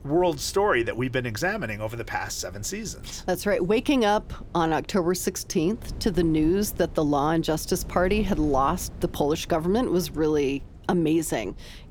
world story that we've been examining over the past seven seasons. That's right waking up on October 16th to the news that the law and Justice party had lost the Polish government was really, Amazing.